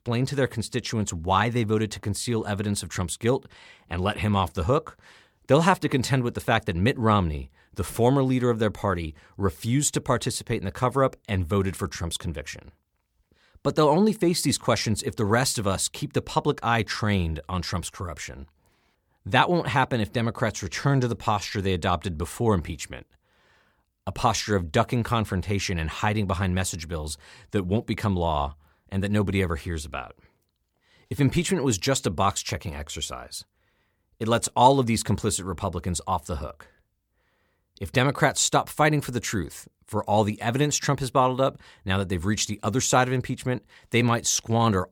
to their constituents why they voted to conceal evidence of Trump's guilt and let him off the hook, they'll have to contend with the fact that Mitt Romney, the former leader of their party, refused to participate in the cover up and voted for Trump's conviction. But they'll only face these questions if the rest of us keep the public eye trained on Trump's corruption. That won't happen if Democrats return to the posture they adopted before impeachment. A posture of ducking confrontation and hiding behind message bills that won't become law and that nobody ever hears about. If impeachment was just a box checking exercise, it lets all of these complicit Republicans off the hook. If Democrats stop fighting for the truth, for all the evidence Trump has bottled up, now that they've reached the other side of impeachment, they might squander